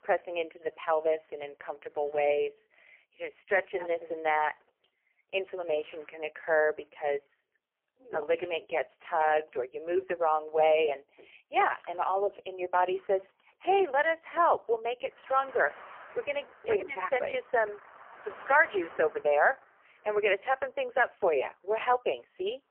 pressing into the pelvis in uncomfortable ways, you know stretching yeah, this absolutely. and that, inflammation can occur because yes. a ligament gets tugged or you move the wrong way, and yeah, and all of in your body says, hey, let us help. We'll make it stronger. We're gonna we're exactly. gonna send you some some scar juice over there, and we're gonna toughen things up for you. We're helping. See.